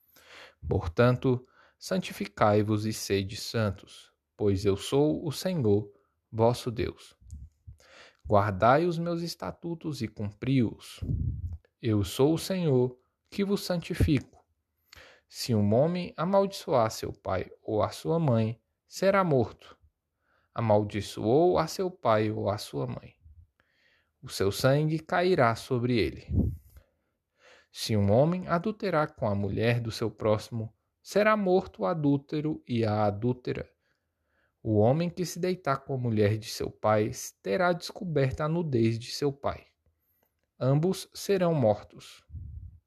Portanto, santificai-vos e sede santos. Pois eu sou o Senhor, vosso Deus. Guardai os meus estatutos e cumpri-os. Eu sou o Senhor que vos santifico. Se um homem amaldiçoar seu pai ou a sua mãe, será morto. Amaldiçoou a seu pai ou a sua mãe. O seu sangue cairá sobre ele. Se um homem adulterar com a mulher do seu próximo, será morto o adúltero e a adúltera. O homem que se deitar com a mulher de seu pai terá descoberta a nudez de seu pai. Ambos serão mortos.